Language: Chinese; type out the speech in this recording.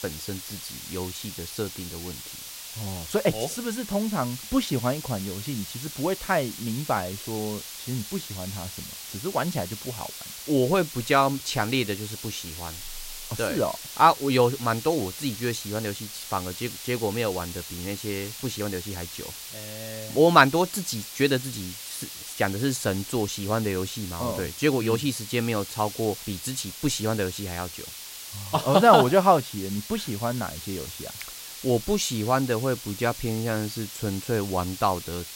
本身自己游戏的设定的问题？哦，所以诶、欸哦，是不是通常不喜欢一款游戏，你其实不会太明白说，其实你不喜欢它什么，只是玩起来就不好玩。我会比较强烈的就是不喜欢。哦是哦，啊，我有蛮多我自己觉得喜欢的游戏，反而结果结果没有玩的比那些不喜欢的游戏还久。诶、哎，我蛮多自己觉得自己是讲的是神做喜欢的游戏嘛、哦，对，结果游戏时间没有超过比自己不喜欢的游戏还要久。哦，那、哦、我就好奇了，你不喜欢哪一些游戏啊？我不喜欢的会比较偏向是纯粹王道的